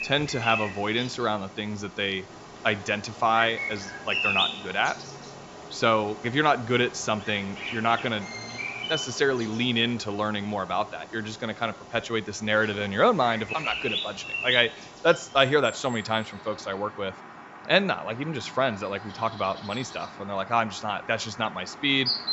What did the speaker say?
tend to have avoidance around the things that they identify as like they're not good at. So, if you're not good at something, you're not going to necessarily lean into learning more about that. You're just going to kind of perpetuate this narrative in your own mind of I'm not good at budgeting. Like I that's I hear that so many times from folks I work with. And not like even just friends that like we talk about money stuff and they're like, oh, "I'm just not that's just not my speed.